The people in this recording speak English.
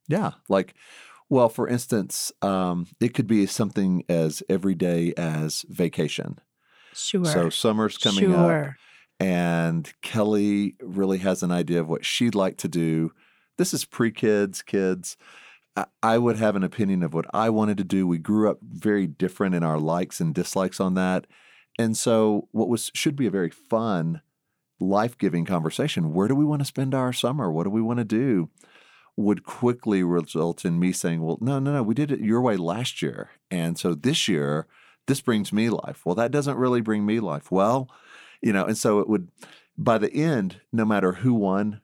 Yeah. Like, well, for instance, um, it could be something as everyday as vacation. Sure. So summer's coming sure. up and Kelly really has an idea of what she'd like to do this is pre-kids kids i would have an opinion of what i wanted to do we grew up very different in our likes and dislikes on that and so what was should be a very fun life-giving conversation where do we want to spend our summer what do we want to do would quickly result in me saying well no no no we did it your way last year and so this year this brings me life well that doesn't really bring me life well you know, and so it would by the end, no matter who won,